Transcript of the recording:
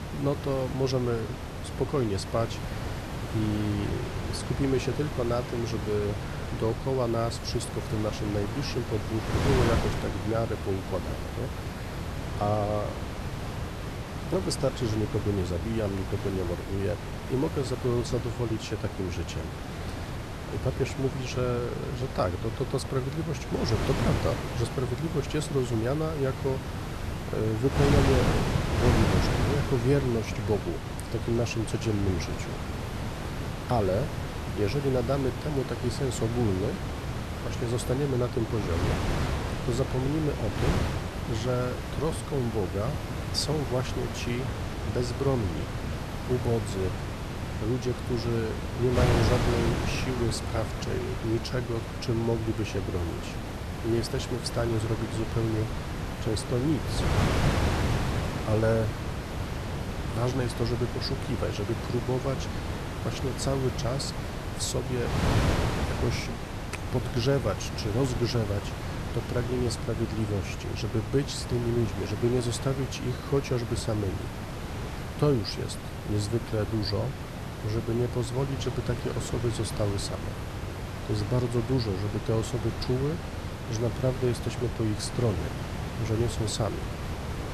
no to możemy spokojnie spać i skupimy się tylko na tym, żeby dookoła nas wszystko w tym naszym najbliższym podwórku było jakoś tak w miarę poukładane. Nie? A no wystarczy, że nikogo nie zabijam, nikogo nie morduję i mogę zadowolić się takim życiem. I papież mówi, że, że tak, to ta sprawiedliwość może, to prawda, że sprawiedliwość jest rozumiana jako wypełnianie woli Bożej, nie? jako wierność Bogu w takim naszym codziennym życiu. Ale jeżeli nadamy temu taki sens ogólny, właśnie zostaniemy na tym poziomie, to zapomnimy o tym, że troską Boga są właśnie ci bezbronni, ubodzy, Ludzie, którzy nie mają żadnej siły sprawczej, niczego, czym mogliby się bronić. Nie jesteśmy w stanie zrobić zupełnie często nic, ale ważne jest to, żeby poszukiwać, żeby próbować właśnie cały czas w sobie jakoś podgrzewać czy rozgrzewać to pragnienie sprawiedliwości, żeby być z tymi ludźmi, żeby nie zostawić ich chociażby samymi. To już jest niezwykle dużo. Żeby nie pozwolić, żeby takie osoby zostały same. To jest bardzo dużo, żeby te osoby czuły, że naprawdę jesteśmy po ich stronie, że nie są sami.